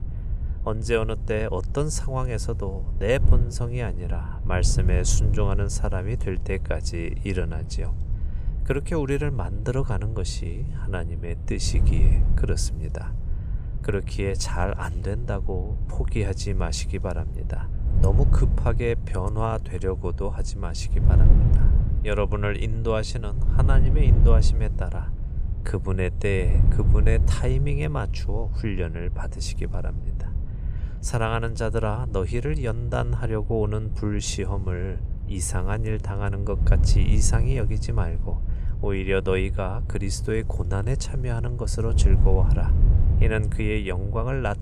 언제, 어느 때, 어떤 상황에서도 내 본성이 아니라 말씀에 순종하는 사람이 될 때까지 일어나지요. 그렇게 우리를 만들어가는 것이 하나님의 뜻이기에 그렇습니다. 그렇기에 잘안 된다고 포기하지 마시기 바랍니다. 너무 급하게 변화되려고도 하지 마시기 바랍니다. 여러분을 인도하시는 하나님의 인도하심에 따라 그분의 때에 그분의 타이밍에 맞추어 훈련을 받으시기 바랍니다. 사랑하는 자들아, 너희를 연단하려고 오는 불시험을 이상한 일 당하는 것 같이 이상히 여기지 말고 오히려 너희가 그리스도의 고난에 참여하는 것으로 즐거워하라. 이는 그의 영광을